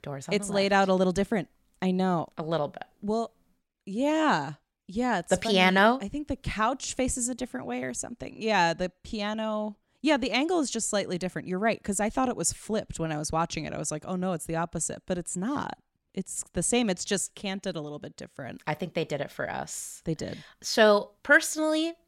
doors on it's the It's laid out a little different. I know. A little bit. Well, yeah. Yeah. It's The funny. piano. I think the couch faces a different way or something. Yeah, the piano. Yeah, the angle is just slightly different. You're right. Cause I thought it was flipped when I was watching it. I was like, oh no, it's the opposite. But it's not. It's the same. It's just canted a little bit different. I think they did it for us. They did. So personally,